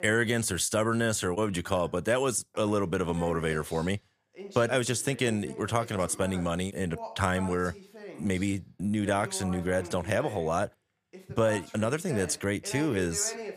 arrogance or stubbornness or what would you call it, but that was a little bit of a motivator for me. But I was just thinking we're talking about spending money in a time where maybe new docs and new grads don't have a whole lot. But another thing that's great too is